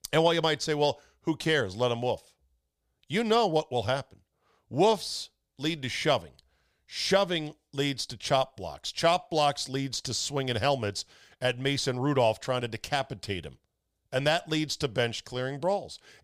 And while you might say, well, who cares? Let them woof. You know what will happen. Wolfs Lead to shoving. Shoving leads to chop blocks. Chop blocks leads to swinging helmets at Mason Rudolph trying to decapitate him. And that leads to bench clearing brawls.